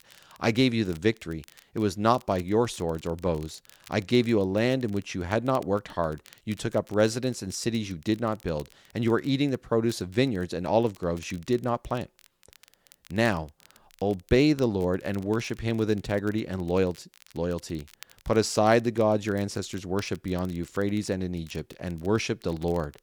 I gave you the victory. it was not by your swords or bows. I gave you a land in which you had not worked hard. You took up residence in cities you did not build, and you were eating the produce of vineyards and olive groves you did not plant. Now obey the Lord and worship Him with integrity and loyalty. Put aside the gods your ancestors worshipped beyond the Euphrates and in Egypt, and worship the Lord.